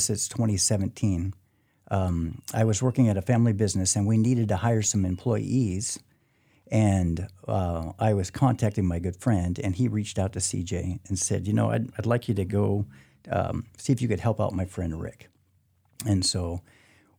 it's 2017, um, I was working at a family business and we needed to hire some employees. And uh, I was contacting my good friend and he reached out to CJ and said, You know, I'd, I'd like you to go. Um, see if you could help out my friend rick and so